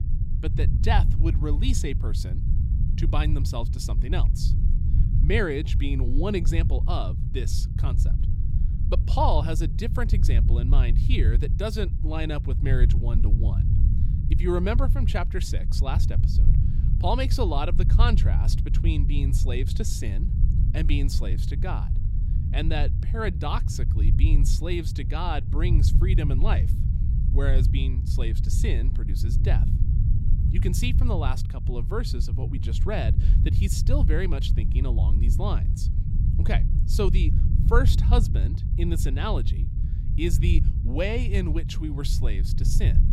but that death would release a person to bind themselves to something else. Marriage being one example of this concept. But Paul has a different example in mind here that doesn't line up with marriage one to one. If you remember from chapter 6, last episode, Paul makes a lot of the contrast between being slaves to sin and being slaves to God. And that paradoxically, being slaves to God brings freedom and life, whereas being slaves to sin produces death. You can see from the last couple of verses of what we just read that he's still very much thinking along these lines. Okay, so the first husband in this analogy is the way in which we were slaves to sin.